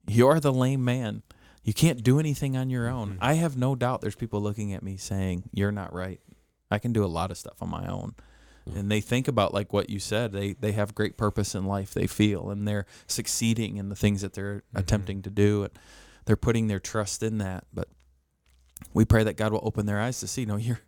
you're the lame man you can't do anything on your own mm-hmm. i have no doubt there's people looking at me saying you're not right i can do a lot of stuff on my own mm-hmm. and they think about like what you said they they have great purpose in life they feel and they're succeeding in the things that they're mm-hmm. attempting to do and they're putting their trust in that but we pray that god will open their eyes to see no you're